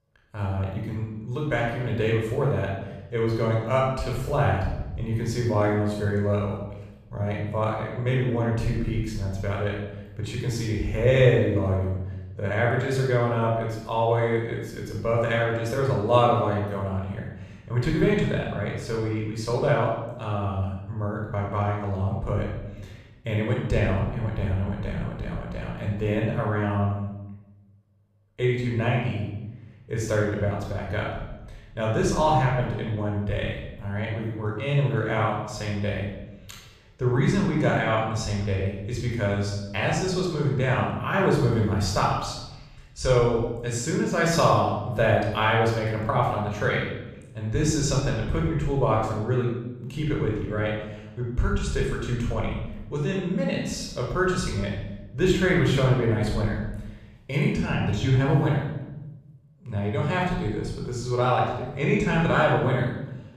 you can look back even a day before that. It was going up to flat, and you can see volume was very low, right? Maybe one or two peaks, and that's about it. But you can see heavy volume. The averages are going up. It's always it's it's above the averages. There was a lot of volume going on here, and we took advantage of that, right? So we we sold out uh, Merck by buying a long put, and it went down and went down and went down and went down and went down and, down, and then around 8290, it started to bounce back up. Now this all happened in one day. All right, we were in and we were out same day. The reason we got out in the same day is because as this was moving down, I was moving my stops. So, as soon as I saw that I was making a profit on the trade, and this is something to put in your toolbox and really keep it with you, right? We purchased it for 2.20. Within minutes of purchasing it, this trade was showing to be a nice winner. Anytime that you have a winner, now you don't have to do this, but this is what I like to do. Anytime that I have a winner,